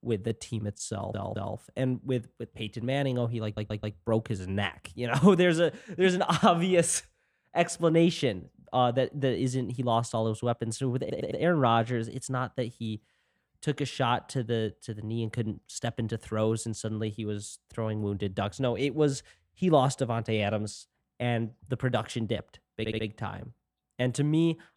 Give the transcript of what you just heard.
with the team itself and with, with Peyton Manning? Oh, he like broke his neck. You know, there's a there's an obvious explanation uh, that that isn't he lost all his weapons. So with Aaron Rodgers, it's not that he took a shot to the to the knee and couldn't step into throws and suddenly he was throwing wounded ducks. No, it was he lost Devonte Adams and the production dipped big time. And to me,